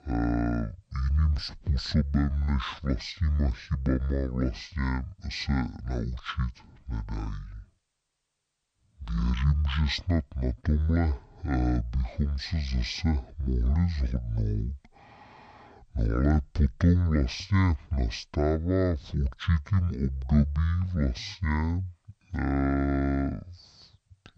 jiným způsobem než vlastníma chybama vlastně se naučit nedají. Věřím, že snad na tomhle bychom se zase mohli zhodnout, no ale potom vlastně nastává v určitém období vlastně. V